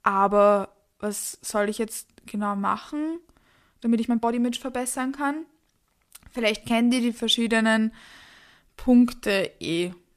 Aber was soll ich jetzt genau machen, damit ich mein Body-Image verbessern kann? vielleicht kennt ihr die verschiedenen Punkte e